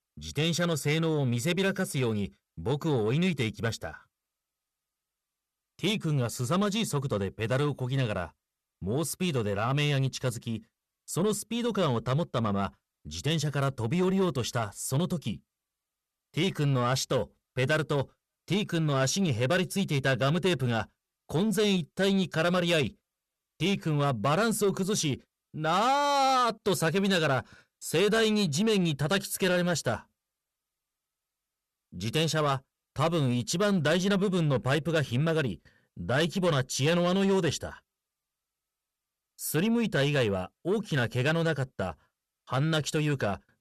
自転車の性能を見せびらかすように僕を追い抜いていきました T 君がすさまじい速度でペダルをこぎながら猛スピードでラーメン屋に近づきそのスピード感を保ったまま自転車から飛び降りようとしたその時 T 君の足とペダルと T 君の足にへばりついていたガムテープが混然一体に絡まり合い T 君はバランスを崩し「なー」っと叫びながら盛大に地面に叩きつけられました自転車は多分一番大事な部分のパイプがひん曲がり大規模な知恵の輪のようでしたすりむいた以外は大きな怪我のなかった半泣きというか